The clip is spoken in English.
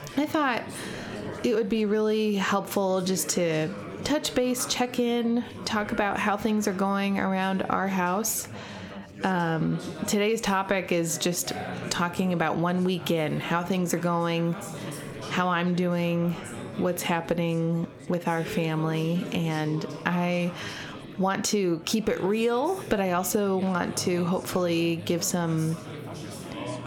I thought it would be really helpful just to touch base, check in, talk about how things are going around our house. Um, today's topic is just talking about one weekend, how things are going, how I'm doing, what's happening with our family, and I want to keep it real, but I also want to hopefully give some